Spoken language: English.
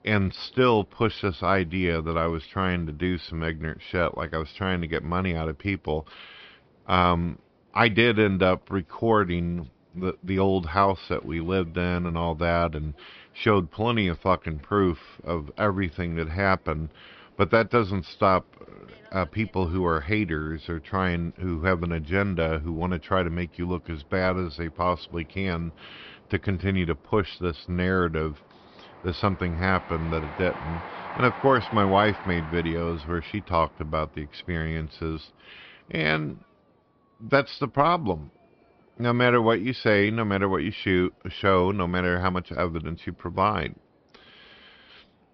and still push this idea that I was trying to do some ignorant shit, like I was trying to get money out of people. Um, I did end up recording the the old house that we lived in and all that, and showed plenty of fucking proof of everything that happened, but that doesn't stop. Uh, people who are haters or trying, who have an agenda, who want to try to make you look as bad as they possibly can, to continue to push this narrative that something happened that it didn't. And of course, my wife made videos where she talked about the experiences, and that's the problem. No matter what you say, no matter what you shoot, show, no matter how much evidence you provide.